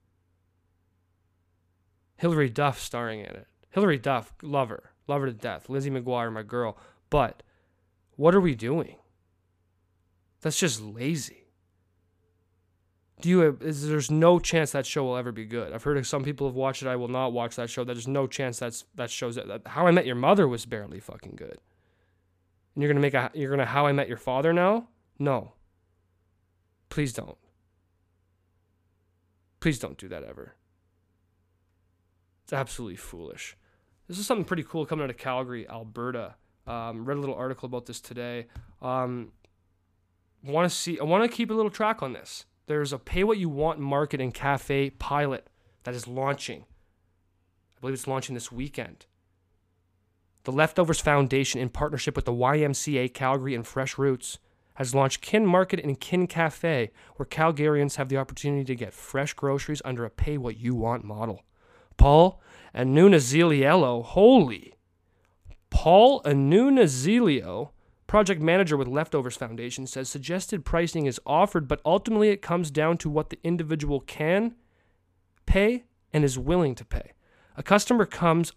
hillary duff starring in it. Hillary Duff, lover. Lover to death. Lindsay McGuire, my girl. But what are we doing? That's just lazy. Do you is, there's no chance that show will ever be good. I've heard some people have watched it, I will not watch that show. There's no chance that's that show's that, that, How I Met Your Mother was barely fucking good. And you're gonna make a you're gonna how I met your father now? No. Please don't. Please don't do that ever. It's absolutely foolish. This is something pretty cool coming out of Calgary, Alberta. Um, read a little article about this today. Um, want to see? I want to keep a little track on this. There's a pay what you want market and cafe pilot that is launching. I believe it's launching this weekend. The Leftovers Foundation, in partnership with the YMCA Calgary and Fresh Roots, has launched Kin Market and Kin Cafe, where Calgarians have the opportunity to get fresh groceries under a pay what you want model. Paul Anunazilo, holy Paul Anunazilio, project manager with Leftovers Foundation, says suggested pricing is offered, but ultimately it comes down to what the individual can pay and is willing to pay. A customer comes